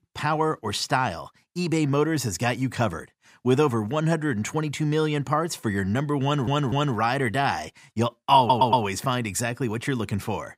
power, or style, eBay Motors has got you covered. With over 122 million parts for your number one ride or die, you'll always find exactly what you're looking for.